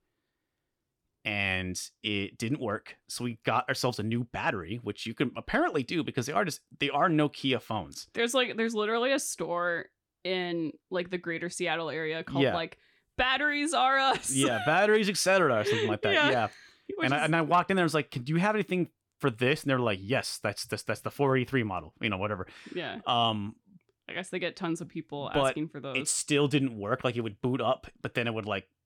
and it didn't work. So we got ourselves a new battery, which you can apparently do because they are just they are Nokia phones. There's like there's literally a store in like the greater Seattle area called yeah. like Batteries are Us. Yeah, Batteries etc or something like that. yeah. yeah. And, is... I, and I walked in there. I was like, "Can do you have anything for this?" And they're like, "Yes, that's this that's the 483 model. You know, whatever." Yeah. Um. I guess they get tons of people but asking for those. it still didn't work. Like it would boot up, but then it would like